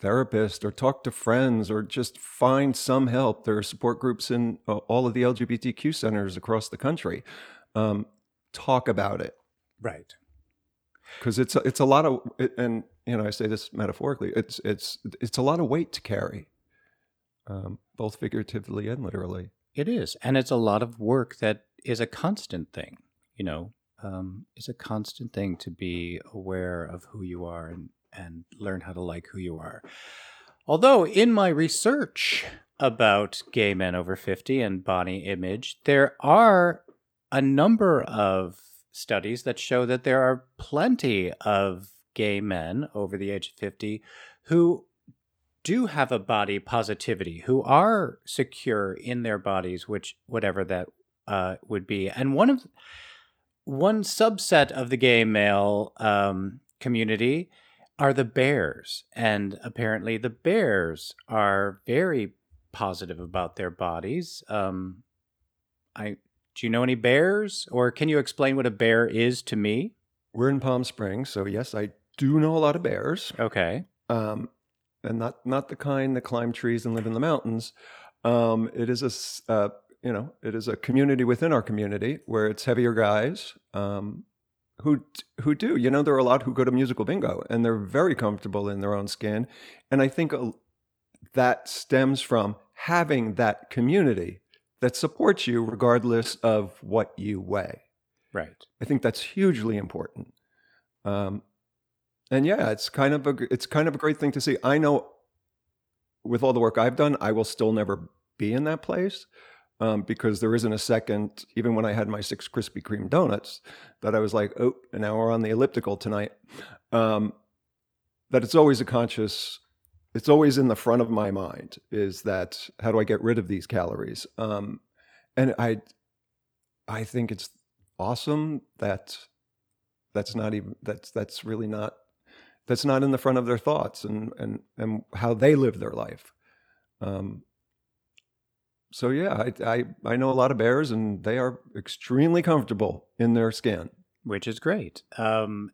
or talk to friends or just find some help. There are support groups in uh, all of the LGBTQ centers across the country. Um, talk about it. Right. Because it's a, it's a lot of it, and you know i say this metaphorically it's it's it's a lot of weight to carry um, both figuratively and literally it is and it's a lot of work that is a constant thing you know um is a constant thing to be aware of who you are and and learn how to like who you are although in my research about gay men over 50 and bonnie image there are a number of studies that show that there are plenty of Gay men over the age of fifty, who do have a body positivity, who are secure in their bodies, which whatever that uh, would be, and one of th- one subset of the gay male um, community are the bears, and apparently the bears are very positive about their bodies. Um, I do you know any bears, or can you explain what a bear is to me? We're in Palm Springs, so yes, I. Do know a lot of bears? Okay, um, and not not the kind that climb trees and live in the mountains. Um, it is a uh, you know it is a community within our community where it's heavier guys um, who who do you know there are a lot who go to musical bingo and they're very comfortable in their own skin, and I think a, that stems from having that community that supports you regardless of what you weigh. Right, I think that's hugely important. Um, And yeah, it's kind of a it's kind of a great thing to see. I know, with all the work I've done, I will still never be in that place, um, because there isn't a second, even when I had my six Krispy Kreme donuts, that I was like, oh, an hour on the elliptical tonight. Um, That it's always a conscious, it's always in the front of my mind is that how do I get rid of these calories? Um, And I, I think it's awesome that that's not even that's that's really not that's not in the front of their thoughts and and, and how they live their life um, so yeah I, I I know a lot of bears and they are extremely comfortable in their skin which is great um,